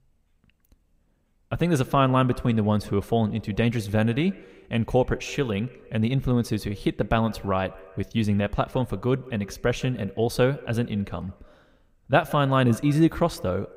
i think there's a fine line between the ones who have fallen into dangerous vanity and corporate shilling and the influencers who hit the balance right with using their platform for good and expression and also as an income that fine line is easy to cross, though,